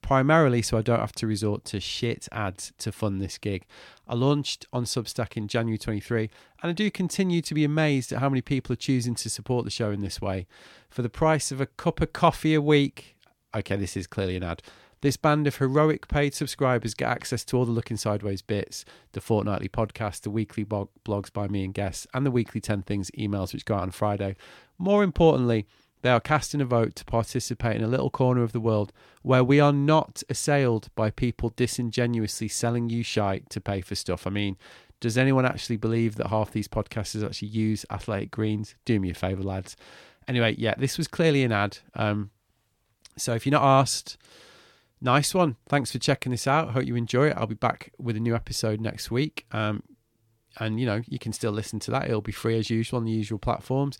Primarily, so I don't have to resort to shit ads to fund this gig. I launched on Substack in January 23, and I do continue to be amazed at how many people are choosing to support the show in this way. For the price of a cup of coffee a week, okay, this is clearly an ad. This band of heroic paid subscribers get access to all the Looking Sideways bits the fortnightly podcast, the weekly bo- blogs by me and guests, and the weekly 10 things emails which go out on Friday. More importantly, they are casting a vote to participate in a little corner of the world where we are not assailed by people disingenuously selling you shite to pay for stuff. I mean, does anyone actually believe that half these podcasters actually use athletic greens? Do me a favor, lads. Anyway, yeah, this was clearly an ad. Um, so if you're not asked, nice one. Thanks for checking this out. Hope you enjoy it. I'll be back with a new episode next week. Um, and you know, you can still listen to that, it'll be free as usual on the usual platforms.